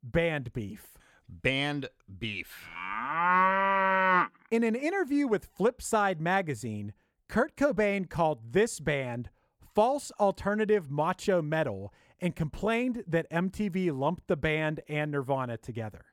band beef. Band beef. In an interview with Flipside magazine, Kurt Cobain called this band false alternative macho metal and complained that MTV lumped the band and Nirvana together.